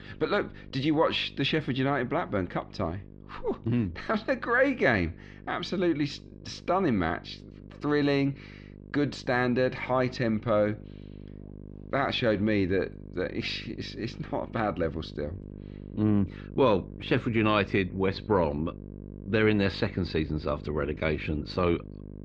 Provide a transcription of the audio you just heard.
But look, did you watch the Sheffield United Blackburn Cup tie? Whew, mm. That was a great game. Absolutely st- stunning match. Thrilling, good standard, high tempo. That showed me that. That it's, it's not a bad level still. Mm. Well, Sheffield United, West Brom, they're in their second seasons after relegation. So